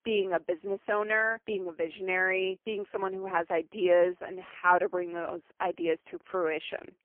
being a business owner, being a visionary, being someone who has ideas and how to bring those ideas to fruition.